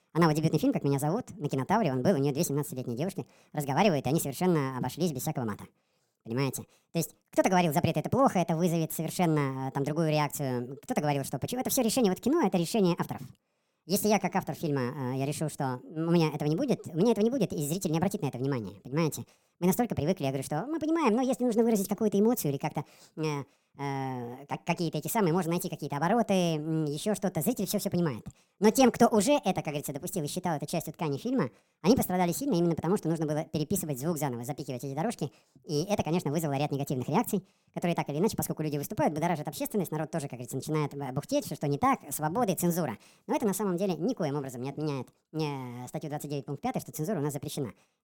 Она вот дебютный фильм, как Меня зовут, на Кинотавре он был, у нее две 17-летние девушки разговаривают, и они совершенно обошлись без всякого мата понимаете? То есть кто-то говорил, запреты — это плохо, это вызовет совершенно там другую реакцию. Кто-то говорил, что почему? Это все решение, вот в кино — это решение авторов. Если я как автор фильма, я решу, что у меня этого не будет, у меня этого не будет, и зритель не обратит на это внимание, понимаете? Мы настолько привыкли, я говорю, что мы понимаем, но если нужно выразить какую-то эмоцию или как-то как, какие-то эти самые, можно найти какие-то обороты, еще что-то. Зритель все-все понимает. Но тем, кто уже это, как говорится, допустил и считал это частью ткани фильма, они пострадали сильно именно потому, что нужно было переписывать звук заново, запикивать эти дорожки. И это, конечно, вызвало ряд негативных реакций, которые так или иначе, поскольку люди выступают, будоражат общественность, народ тоже, как говорится, начинает бухтеть, что что не так, свободы, цензура. Но это на самом деле никоим образом не отменяет статью 29 пункт 5, что цензура у нас запрещена.